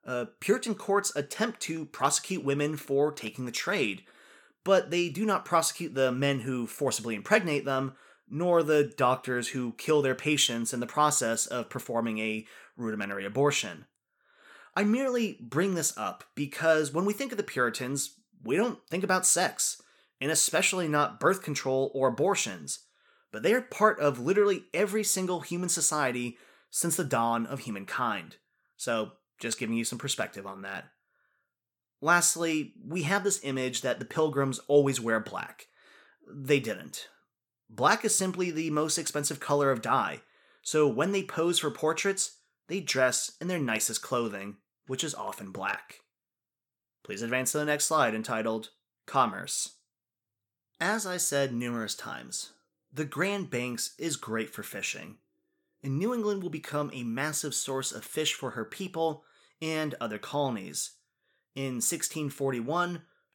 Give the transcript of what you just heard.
Uh, Puritan courts attempt to prosecute women for taking the trade, but they do not prosecute the men who forcibly impregnate them. Nor the doctors who kill their patients in the process of performing a rudimentary abortion. I merely bring this up because when we think of the Puritans, we don't think about sex, and especially not birth control or abortions, but they are part of literally every single human society since the dawn of humankind. So, just giving you some perspective on that. Lastly, we have this image that the pilgrims always wear black. They didn't. Black is simply the most expensive color of dye, so when they pose for portraits, they dress in their nicest clothing, which is often black. Please advance to the next slide entitled Commerce. As I said numerous times, the Grand Banks is great for fishing, and New England will become a massive source of fish for her people and other colonies. In 1641,